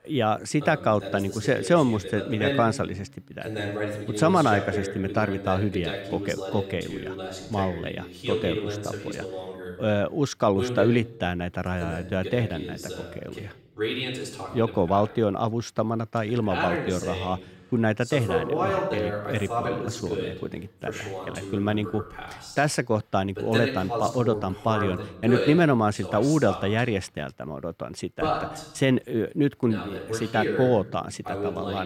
ja sitä kautta niin se, se on minusta, mitä kansallisesti pitää tehdä. Mutta samanaikaisesti me tarvitaan hyviä koke, kokeiluja, malleja, toteutustapoja, ö, uskallusta ylittää näitä rajoja ja tehdä näitä kokeiluja joko valtion avustamana tai ilman valtion rahaa, kun näitä tehdään yri, eli eri puolilla Suomea kuitenkin tällä hetkellä. Että kyllä minä niin tässä kohtaa niin kuin oletan, pa, odotan paljon, ja nyt nimenomaan siltä uudelta järjestäjältä mä odotan sitä, että sen nyt kun sitä kootaan, sitä